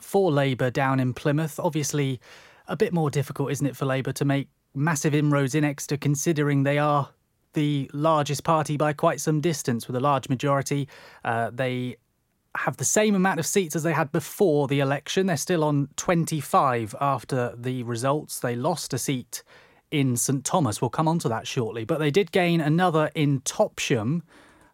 for Labour down in Plymouth. Obviously, a bit more difficult, isn't it, for Labour to make massive inroads in Exeter, considering they are the largest party by quite some distance with a large majority. Uh, they have the same amount of seats as they had before the election. They're still on 25 after the results. They lost a seat in St Thomas. We'll come on to that shortly. But they did gain another in Topsham,